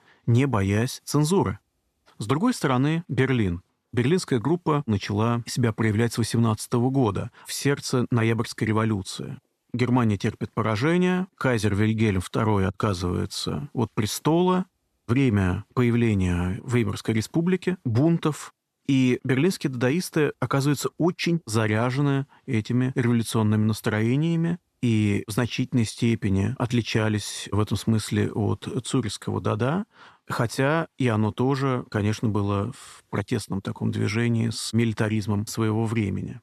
не боясь цензуры. С другой стороны, Берлин. Берлинская группа начала себя проявлять с 18 -го года, в сердце ноябрьской революции. Германия терпит поражение, кайзер Вильгельм II отказывается от престола, время появления выемерской республики бунтов и берлинские дадаисты оказываются очень заряжены этими революционными настроениями и в значительной степени отличались в этом смысле от цюрихского дада, хотя и оно тоже, конечно, было в протестном таком движении с милитаризмом своего времени.